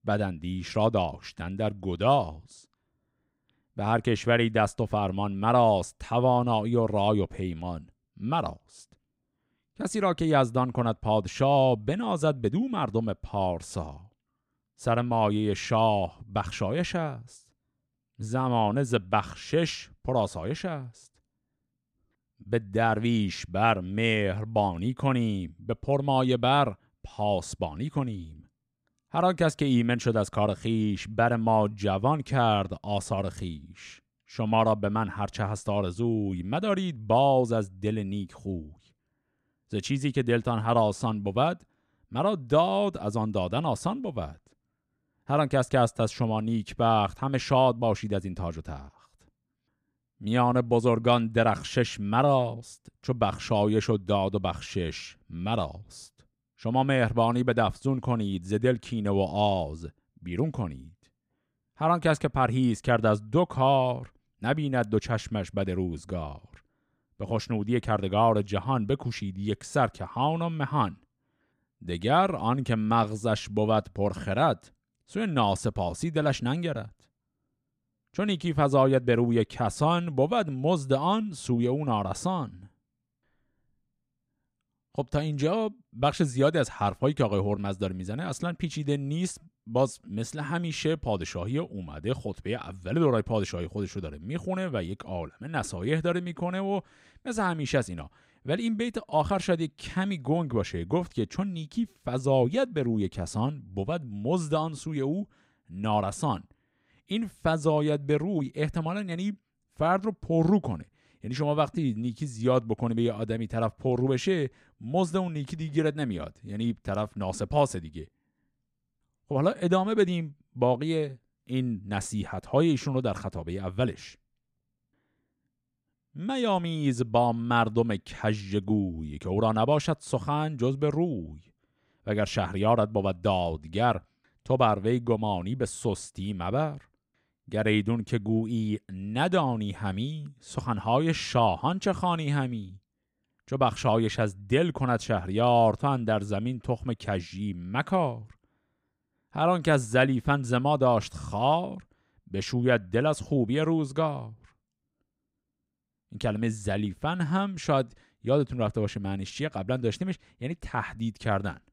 بدندیش را داشتن در گداز به هر کشوری دست و فرمان مراست توانایی و رای و پیمان مراست کسی را که یزدان کند پادشاه بنازد به دو مردم پارسا سر مایه شاه بخشایش است زمانه ز بخشش پراسایش است به درویش بر مهربانی کنیم به پرمایه بر پاسبانی کنیم هر آن کس که ایمن شد از کار خیش بر ما جوان کرد آثار خیش شما را به من هرچه هست آرزوی مدارید باز از دل نیک خوی ز چیزی که دلتان هر آسان بود مرا داد از آن دادن آسان بود هر آن کس که است از شما نیک بخت همه شاد باشید از این تاج و تخت میان بزرگان درخشش مراست چو بخشایش و داد و بخشش مراست شما مهربانی به دفزون کنید زدل کینه و آز بیرون کنید هر کس که پرهیز کرد از دو کار نبیند دو چشمش بد روزگار به خوشنودی کردگار جهان بکوشید یک سر که هان و مهان دگر آن که مغزش بود پرخرد سوی ناسپاسی دلش ننگرد چون یکی فضایت به روی کسان بود مزد آن سوی اون آرسان خب تا اینجا بخش زیادی از حرفهایی که آقای هرمز داره میزنه اصلا پیچیده نیست باز مثل همیشه پادشاهی اومده خطبه اول دورای پادشاهی خودش رو داره میخونه و یک عالم نصایح داره میکنه و مثل همیشه از اینا ولی این بیت آخر شاید یک کمی گنگ باشه گفت که چون نیکی فضایت به روی کسان بود مزدان سوی او نارسان این فضایت به روی احتمالا یعنی فرد رو پررو کنه یعنی شما وقتی نیکی زیاد بکنی به یه آدمی طرف پر رو بشه مزد اون نیکی دیگه رد نمیاد یعنی طرف ناسپاس دیگه خب حالا ادامه بدیم باقی این نصیحت هایشون رو در خطابه اولش میامیز با مردم کجگوی که او را نباشد سخن جز به روی وگر شهریارت با و دادگر تو بروی گمانی به سستی مبر گر ایدون که گویی ندانی همی سخنهای شاهان چه خانی همی چو بخشایش از دل کند شهریار تو در زمین تخم کجی مکار هران که از زلیفن زما داشت خار بشوید دل از خوبی روزگار این کلمه زلیفن هم شاید یادتون رفته باشه معنیش چیه قبلا داشتیمش یعنی تهدید کردن